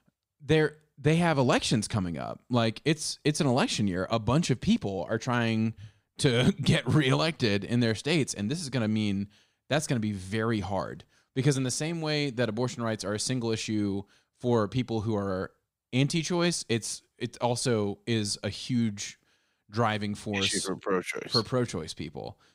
they are they have elections coming up like it's it's an election year a bunch of people are trying to get reelected in their states and this is going to mean that's going to be very hard because in the same way that abortion rights are a single issue for people who are anti-choice it's it also is a huge driving force for pro-choice. for pro-choice people